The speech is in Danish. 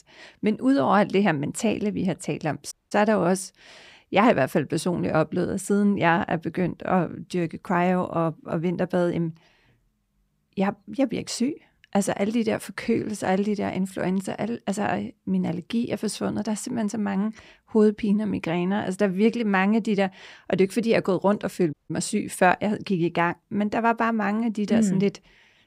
Men udover alt det her mentale, vi har talt om, så er der jo også, jeg har i hvert fald personligt oplevet, at siden jeg er begyndt at dyrke cryo og, og vinterbad, jamen, jeg, jeg bliver ikke syg. Altså alle de der forkølelser, alle de der influenza, altså min allergi er forsvundet. Der er simpelthen så mange hovedpine og migræner. Altså der er virkelig mange af de der, og det er ikke fordi, jeg er gået rundt og fyldt mig syg, før jeg gik i gang, men der var bare mange af de der mm. sådan lidt